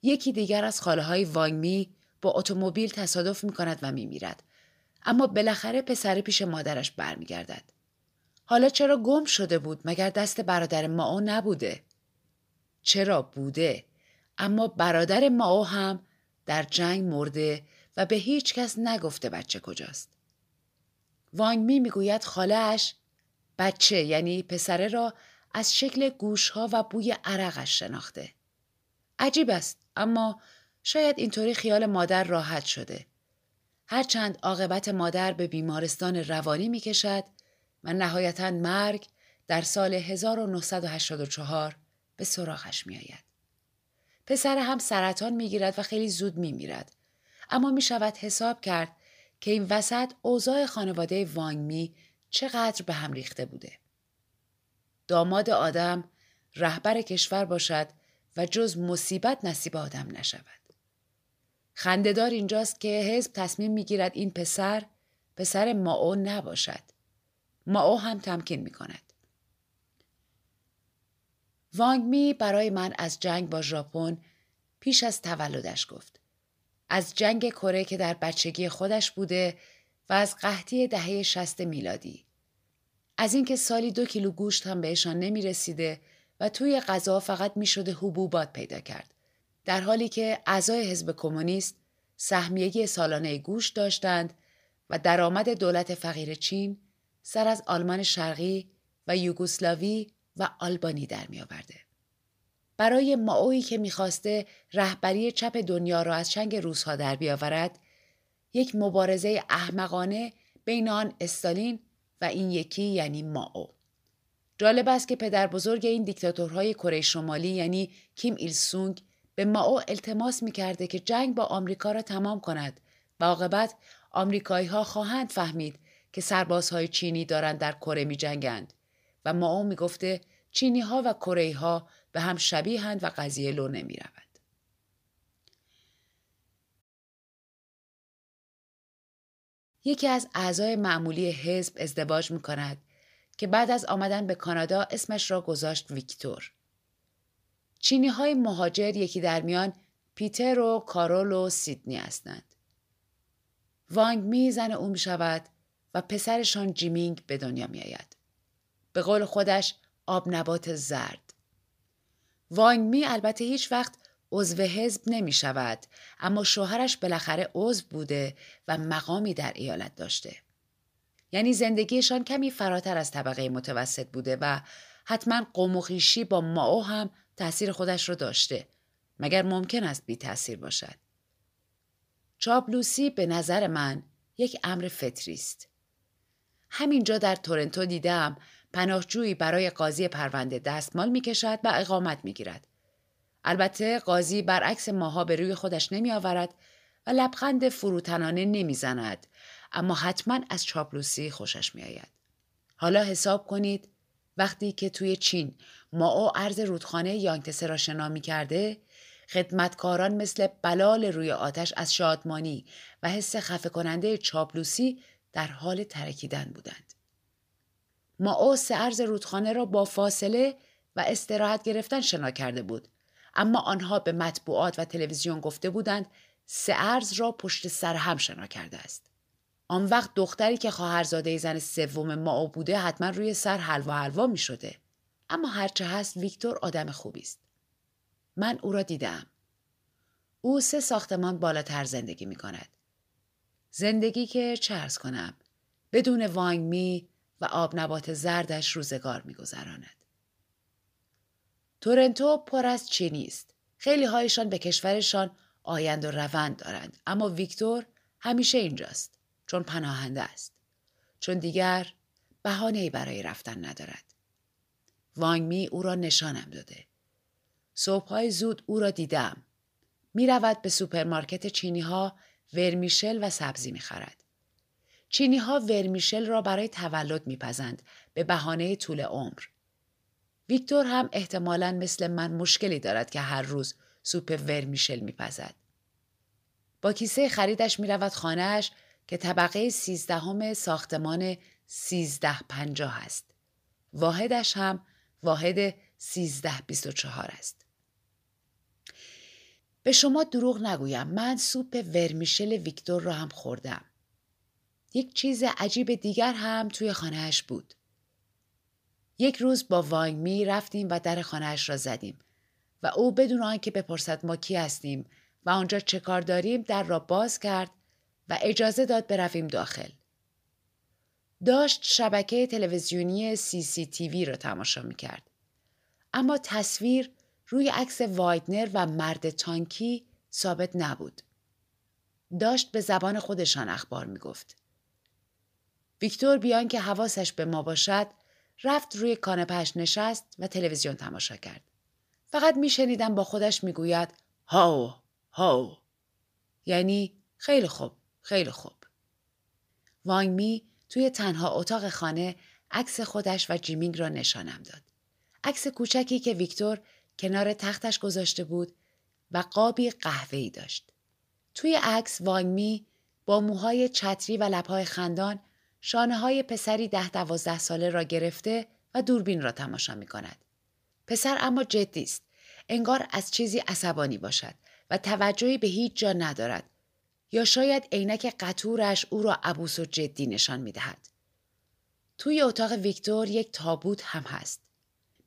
یکی دیگر از خاله های می با اتومبیل تصادف می کند و می میرد. اما بالاخره پسر پیش مادرش برمیگردد. حالا چرا گم شده بود مگر دست برادر ما او نبوده؟ چرا بوده؟ اما برادر ما او هم در جنگ مرده و به هیچ کس نگفته بچه کجاست؟ وانگ می میگوید خالاش بچه یعنی پسره را از شکل گوش ها و بوی عرقش شناخته. عجیب است اما شاید اینطوری خیال مادر راحت شده. هرچند عاقبت مادر به بیمارستان روانی می کشد، من نهایتا مرگ در سال 1984 به سراخش میآید. پسر هم سرطان می گیرد و خیلی زود می میرد. اما می شود حساب کرد که این وسط اوضاع خانواده وانگ می چقدر به هم ریخته بوده. داماد آدم رهبر کشور باشد و جز مصیبت نصیب آدم نشود. خنددار اینجاست که حزب تصمیم می گیرد این پسر پسر ما اون نباشد. ما او هم تمکین می کند. وانگ می برای من از جنگ با ژاپن پیش از تولدش گفت. از جنگ کره که در بچگی خودش بوده و از قحطی دهه شست میلادی. از اینکه سالی دو کیلو گوشت هم بهشان نمی رسیده و توی غذا فقط می شده حبوبات پیدا کرد. در حالی که اعضای حزب کمونیست سهمیه سالانه گوشت داشتند و درآمد دولت فقیر چین سر از آلمان شرقی و یوگوسلاوی و آلبانی در می آورده. برای ماوی ما که میخواسته رهبری چپ دنیا را از چنگ روزها در بیاورد یک مبارزه احمقانه بین آن استالین و این یکی یعنی ماو ما جالب است که پدر بزرگ این دیکتاتورهای کره شمالی یعنی کیم ایل سونگ به ماو ما التماس میکرده که جنگ با آمریکا را تمام کند و عاقبت آمریکایی ها خواهند فهمید که سربازهای چینی دارند در کره میجنگند و ما میگفته چینیها و کرهایها ها به هم شبیهند و قضیه لو نمیرود یکی از اعضای معمولی حزب ازدواج می کند که بعد از آمدن به کانادا اسمش را گذاشت ویکتور. چینی های مهاجر یکی در میان پیتر و کارول و سیدنی هستند. وانگ می زن او می شود و پسرشان جیمینگ به دنیا می آید. به قول خودش آب نبات زرد. واین می البته هیچ وقت عضو حزب نمی شود اما شوهرش بالاخره عضو بوده و مقامی در ایالت داشته. یعنی زندگیشان کمی فراتر از طبقه متوسط بوده و حتما قومخیشی با ما او هم تاثیر خودش رو داشته مگر ممکن است بی تاثیر باشد. لوسی به نظر من یک امر فطری است. همینجا در تورنتو دیدم پناهجویی برای قاضی پرونده دستمال میکشد و اقامت میگیرد. البته قاضی برعکس ماها به روی خودش نمیآورد و لبخند فروتنانه نمیزند، اما حتما از چاپلوسی خوشش میآید. حالا حساب کنید وقتی که توی چین ما او عرض رودخانه یانتسه را شنا می کرده خدمتکاران مثل بلال روی آتش از شادمانی و حس خفه کننده چاپلوسی در حال ترکیدن بودند. ما او سه رودخانه را با فاصله و استراحت گرفتن شنا کرده بود. اما آنها به مطبوعات و تلویزیون گفته بودند سه ارز را پشت سر هم شنا کرده است. آن وقت دختری که خواهرزاده زن سوم ما او بوده حتما روی سر حلوا حلوا می شده. اما هرچه هست ویکتور آدم خوبی است. من او را دیدم. او سه ساختمان بالاتر زندگی می کند. زندگی که چرز کنم بدون وانگ می و آب نبات زردش روزگار می گذراند. تورنتو پر از چی نیست. خیلی هایشان به کشورشان آیند و روند دارند. اما ویکتور همیشه اینجاست. چون پناهنده است. چون دیگر بحانه ای برای رفتن ندارد. وانگ می او را نشانم داده. صبح های زود او را دیدم. می رود به سوپرمارکت چینی ها ورمیشل و سبزی میخرد. چینی ها ورمیشل را برای تولد میپزند به بهانه طول عمر. ویکتور هم احتمالا مثل من مشکلی دارد که هر روز سوپ ورمیشل میپزد. با کیسه خریدش میرود خانهش که طبقه 13 همه ساختمان سیزده پنجاه است. واحدش هم واحد سیزده بیست است. به شما دروغ نگویم من سوپ ورمیشل ویکتور را هم خوردم. یک چیز عجیب دیگر هم توی خانهش بود. یک روز با واین می رفتیم و در خانهش را زدیم و او بدون آنکه بپرسد ما کی هستیم و آنجا چه کار داریم در را باز کرد و اجازه داد برویم داخل. داشت شبکه تلویزیونی سی سی تی وی را تماشا می کرد. اما تصویر روی عکس وایدنر و مرد تانکی ثابت نبود. داشت به زبان خودشان اخبار می گفت. ویکتور بیان که حواسش به ما باشد رفت روی کانپش نشست و تلویزیون تماشا کرد. فقط می شنیدم با خودش می گوید هاو هاو یعنی خیلی خوب خیلی خوب. وانگ می توی تنها اتاق خانه عکس خودش و جیمینگ را نشانم داد. عکس کوچکی که ویکتور کنار تختش گذاشته بود و قابی قهوه ای داشت. توی عکس وایمی با موهای چتری و لبهای خندان شانه های پسری ده دوازده ساله را گرفته و دوربین را تماشا می کند. پسر اما جدی است. انگار از چیزی عصبانی باشد و توجهی به هیچ جا ندارد یا شاید عینک قطورش او را عبوس و جدی نشان می دهد. توی اتاق ویکتور یک تابوت هم هست.